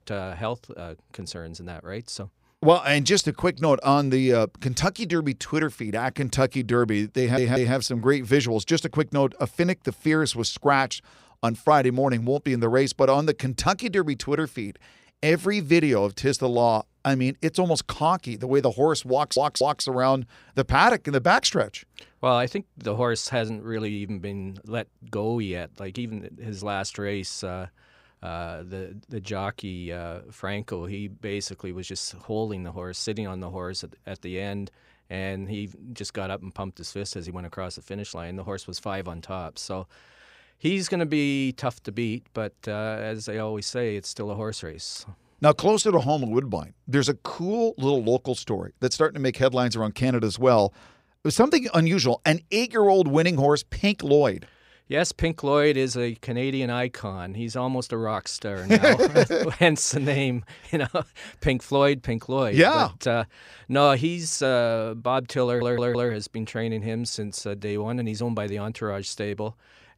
uh, health uh, concerns and that right. So well, and just a quick note on the uh, Kentucky Derby Twitter feed at Kentucky Derby, they have some great visuals. Just a quick note: Affinic the Fierce was scratched on Friday morning, won't be in the race. But on the Kentucky Derby Twitter feed, every video of Tis the Law. I mean, it's almost cocky the way the horse walks around the paddock in the backstretch. Well, I think the horse hasn't really even been let go yet. Like, even his last race, uh, uh, the, the jockey uh, Franco, he basically was just holding the horse, sitting on the horse at, at the end, and he just got up and pumped his fist as he went across the finish line. The horse was five on top. So he's going to be tough to beat, but uh, as they always say, it's still a horse race. Now, closer to home in Woodbine, there's a cool little local story that's starting to make headlines around Canada as well. Something unusual an eight year old winning horse, Pink Lloyd. Yes, Pink Lloyd is a Canadian icon. He's almost a rock star now. Hence the name, you know, Pink Floyd, Pink Lloyd. Yeah. But, uh, no, he's, uh, Bob Tiller has been training him since uh, day one, and he's owned by the Entourage Stable.